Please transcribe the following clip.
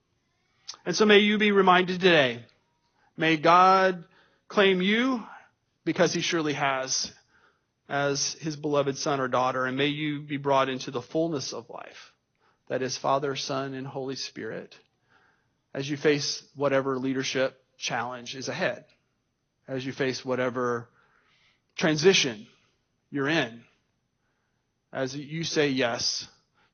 And so may you be reminded today. May God claim you because he surely has as his beloved son or daughter. And may you be brought into the fullness of life that is, Father, Son, and Holy Spirit, as you face whatever leadership challenge is ahead, as you face whatever transition you're in. As you say yes